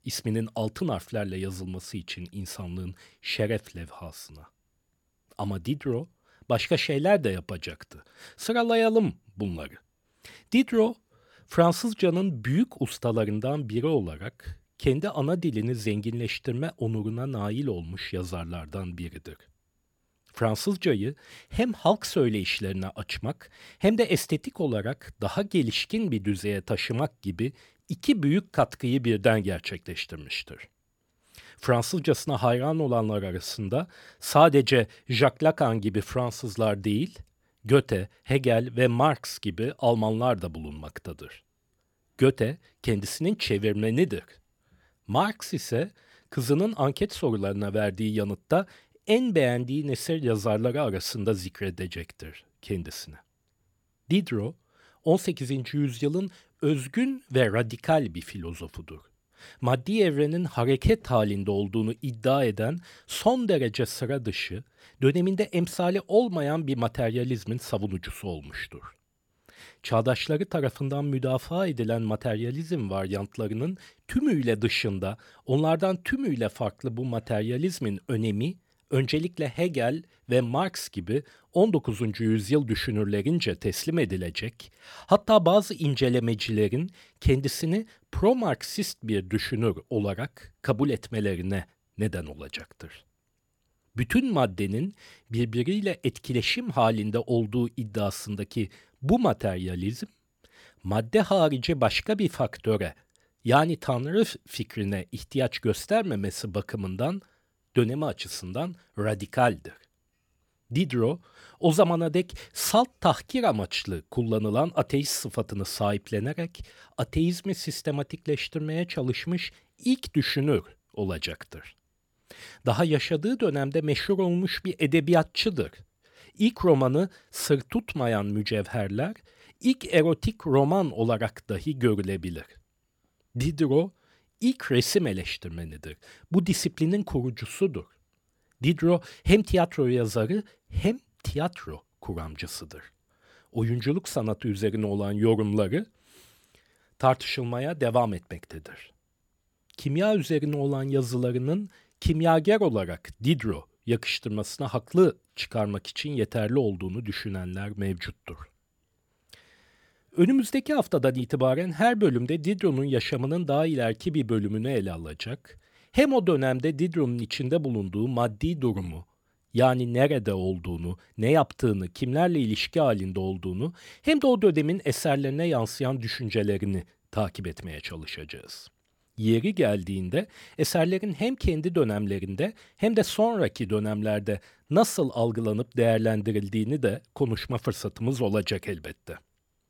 isminin altın harflerle yazılması için insanlığın şeref levhasına. Ama Diderot başka şeyler de yapacaktı. Sıralayalım bunları. Diderot Fransızcanın büyük ustalarından biri olarak kendi ana dilini zenginleştirme onuruna nail olmuş yazarlardan biridir. Fransızcayı hem halk söyleyişlerine açmak hem de estetik olarak daha gelişkin bir düzeye taşımak gibi iki büyük katkıyı birden gerçekleştirmiştir. Fransızcasına hayran olanlar arasında sadece Jacques Lacan gibi Fransızlar değil, Goethe, Hegel ve Marx gibi Almanlar da bulunmaktadır. Goethe kendisinin çevirmenidir. Marx ise kızının anket sorularına verdiği yanıtta en beğendiği nesil yazarları arasında zikredecektir kendisini. Diderot, 18. yüzyılın özgün ve radikal bir filozofudur. Maddi evrenin hareket halinde olduğunu iddia eden son derece sıra dışı, döneminde emsali olmayan bir materyalizmin savunucusu olmuştur. Çağdaşları tarafından müdafaa edilen materyalizm varyantlarının tümüyle dışında, onlardan tümüyle farklı bu materyalizmin önemi, öncelikle Hegel ve Marx gibi 19. yüzyıl düşünürlerince teslim edilecek, hatta bazı incelemecilerin kendisini pro marksist bir düşünür olarak kabul etmelerine neden olacaktır. Bütün maddenin birbiriyle etkileşim halinde olduğu iddiasındaki bu materyalizm, madde harici başka bir faktöre yani tanrı fikrine ihtiyaç göstermemesi bakımından dönemi açısından radikaldir. Diderot o zamana dek salt tahkir amaçlı kullanılan ateist sıfatını sahiplenerek ateizmi sistematikleştirmeye çalışmış ilk düşünür olacaktır. Daha yaşadığı dönemde meşhur olmuş bir edebiyatçıdır. İlk romanı Sırt Tutmayan Mücevherler ilk erotik roman olarak dahi görülebilir. Diderot Ilk resim eleştirmenidir. Bu disiplinin kurucusudur. Didro hem tiyatro yazarı hem tiyatro kuramcısıdır. Oyunculuk sanatı üzerine olan yorumları tartışılmaya devam etmektedir. Kimya üzerine olan yazılarının kimyager olarak Diderot yakıştırmasına haklı çıkarmak için yeterli olduğunu düşünenler mevcuttur. Önümüzdeki haftadan itibaren her bölümde Didro'nun yaşamının daha ilerki bir bölümünü ele alacak. Hem o dönemde Didro'nun içinde bulunduğu maddi durumu, yani nerede olduğunu, ne yaptığını, kimlerle ilişki halinde olduğunu, hem de o dönemin eserlerine yansıyan düşüncelerini takip etmeye çalışacağız. Yeri geldiğinde eserlerin hem kendi dönemlerinde hem de sonraki dönemlerde nasıl algılanıp değerlendirildiğini de konuşma fırsatımız olacak elbette